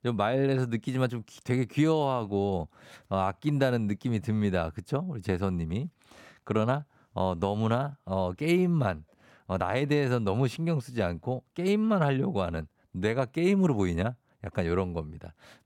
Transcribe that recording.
좀 말해서 느끼지만 좀 되게 귀여워하고 어, 아낀다는 느낌이 듭니다. 그쵸 우리 재선님이 그러나 어, 너무나 어, 게임만 어, 나에 대해서 너무 신경 쓰지 않고 게임만 하려고 하는 내가 게임으로 보이냐? 약간 이런 겁니다.